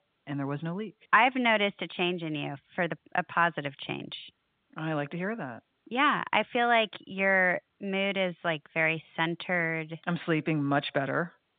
and there was no leak. I've noticed a change in you for the, a positive change. I like to hear that. Yeah, I feel like your mood is like very centered. I'm sleeping much better.